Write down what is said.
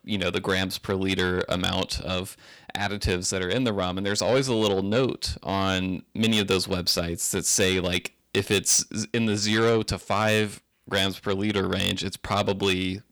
you know the grams per liter amount of additives that are in the rum and there's always a little note on many of those websites that say like if it's in the 0 to 5 Grams per liter range. It's probably